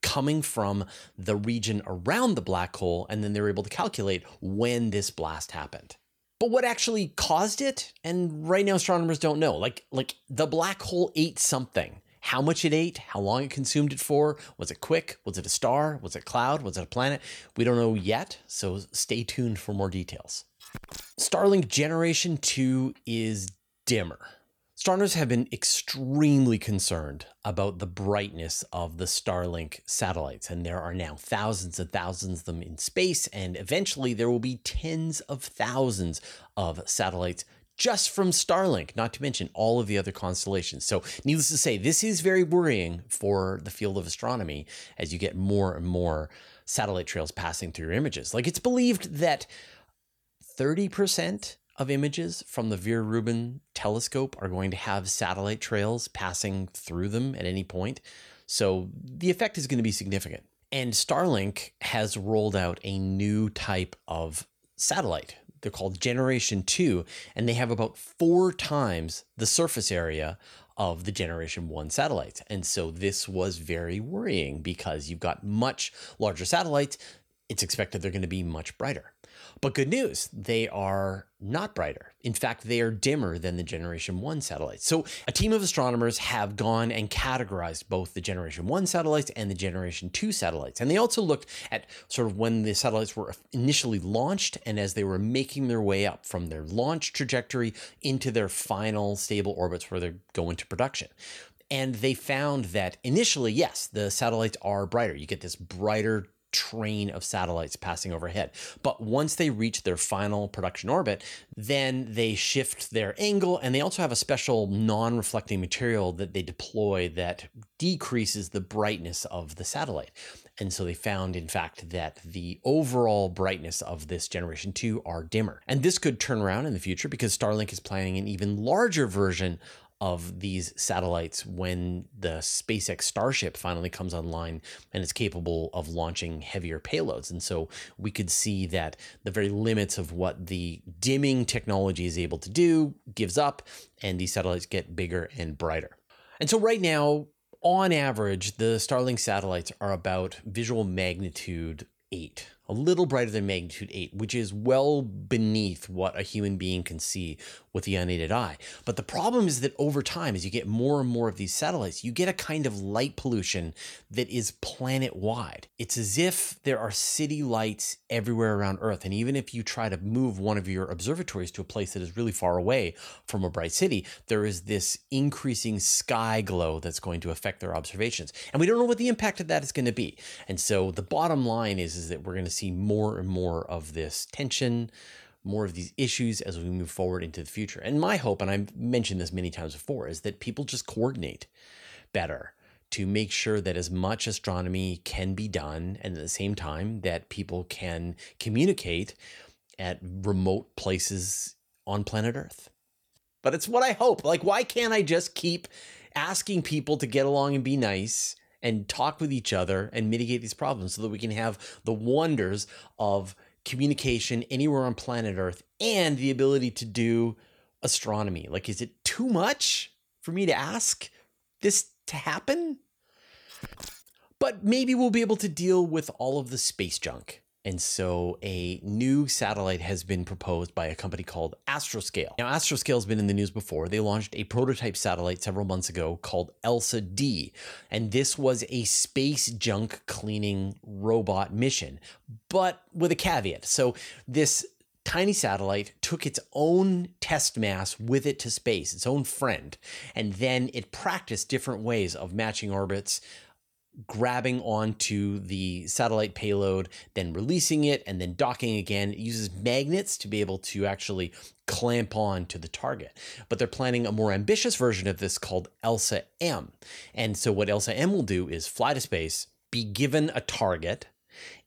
coming from the region around the black hole and then they were able to calculate when this blast happened but what actually caused it and right now astronomers don't know like like the black hole ate something how much it ate, how long it consumed it for, was it quick, was it a star, was it cloud, was it a planet? We don't know yet, so stay tuned for more details. Starlink Generation 2 is dimmer. Starners have been extremely concerned about the brightness of the Starlink satellites, and there are now thousands and thousands of them in space, and eventually there will be tens of thousands of satellites. Just from Starlink, not to mention all of the other constellations. So, needless to say, this is very worrying for the field of astronomy as you get more and more satellite trails passing through your images. Like it's believed that 30% of images from the Vera Rubin telescope are going to have satellite trails passing through them at any point. So, the effect is going to be significant. And Starlink has rolled out a new type of satellite. They're called Generation Two, and they have about four times the surface area of the Generation One satellites. And so this was very worrying because you've got much larger satellites. It's expected they're going to be much brighter. But good news, they are not brighter. In fact, they are dimmer than the Generation 1 satellites. So, a team of astronomers have gone and categorized both the Generation 1 satellites and the Generation 2 satellites. And they also looked at sort of when the satellites were initially launched and as they were making their way up from their launch trajectory into their final stable orbits where they go into production. And they found that initially, yes, the satellites are brighter. You get this brighter. Train of satellites passing overhead. But once they reach their final production orbit, then they shift their angle and they also have a special non reflecting material that they deploy that decreases the brightness of the satellite. And so they found, in fact, that the overall brightness of this generation two are dimmer. And this could turn around in the future because Starlink is planning an even larger version of these satellites when the spacex starship finally comes online and it's capable of launching heavier payloads and so we could see that the very limits of what the dimming technology is able to do gives up and these satellites get bigger and brighter and so right now on average the starlink satellites are about visual magnitude eight a little brighter than magnitude eight which is well beneath what a human being can see with the unaided eye, but the problem is that over time, as you get more and more of these satellites, you get a kind of light pollution that is planet-wide. It's as if there are city lights everywhere around Earth, and even if you try to move one of your observatories to a place that is really far away from a bright city, there is this increasing sky glow that's going to affect their observations. And we don't know what the impact of that is going to be. And so the bottom line is is that we're going to see more and more of this tension. More of these issues as we move forward into the future. And my hope, and I've mentioned this many times before, is that people just coordinate better to make sure that as much astronomy can be done and at the same time that people can communicate at remote places on planet Earth. But it's what I hope. Like, why can't I just keep asking people to get along and be nice and talk with each other and mitigate these problems so that we can have the wonders of? Communication anywhere on planet Earth and the ability to do astronomy. Like, is it too much for me to ask this to happen? But maybe we'll be able to deal with all of the space junk. And so, a new satellite has been proposed by a company called Astroscale. Now, Astroscale has been in the news before. They launched a prototype satellite several months ago called ELSA D. And this was a space junk cleaning robot mission, but with a caveat. So, this tiny satellite took its own test mass with it to space, its own friend, and then it practiced different ways of matching orbits. Grabbing onto the satellite payload, then releasing it, and then docking again, it uses magnets to be able to actually clamp on to the target. But they're planning a more ambitious version of this called Elsa M. And so, what Elsa M will do is fly to space, be given a target,